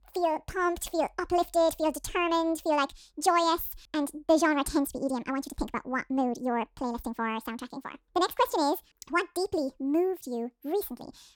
feel pumped, feel uplifted, feel determined, feel like joyous. And the genre tends to be EDM. I want you to think about what mood you're playlisting for, soundtracking for. The next question is what deeply moved you? recently